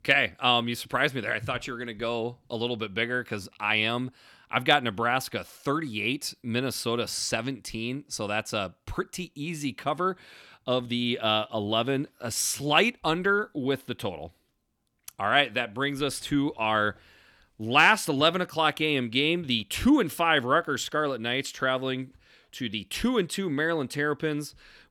Okay, um, you surprised me there. I thought you were going to go a little bit bigger because I am. I've got Nebraska thirty-eight, Minnesota seventeen, so that's a pretty easy cover of the uh, eleven, a slight under with the total. All right, that brings us to our last eleven o'clock a.m. game: the two and five Rutgers Scarlet Knights traveling to the two and two Maryland Terrapins.